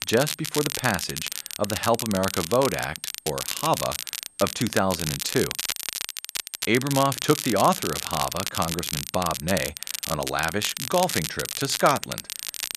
just before the passage of the Help America Vote Act, or HAVA, of 2002. Abramoff took the author of HAVA, Congressman Bob Ney, on a lavish golfing trip to Scotland.